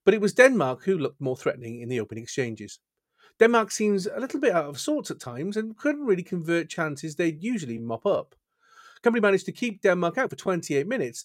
but it was Denmark who looked more threatening in the opening exchanges. Denmark seems a little bit out of sorts at times and couldn't really convert chances they'd usually mop up. Cymru managed to keep Denmark out for 28 minutes,